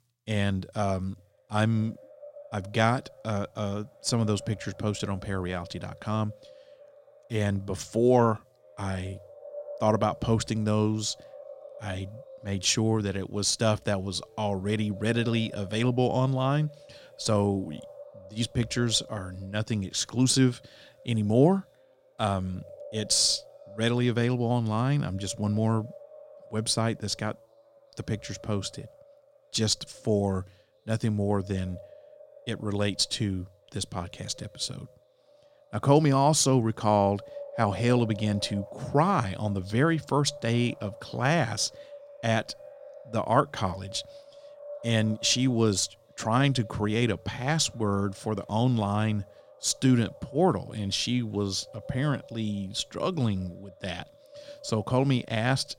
And um, I'm I've got uh, uh, some of those pictures posted on PairReality.com. And before I thought about posting those, I. Made sure that it was stuff that was already readily available online. So these pictures are nothing exclusive anymore. Um, it's readily available online. I'm just one more website that's got the pictures posted just for nothing more than it relates to this podcast episode. Now, Coleman also recalled how Halo began to cry on the very first day of class at the art college and she was trying to create a password for the online student portal and she was apparently struggling with that so call me asked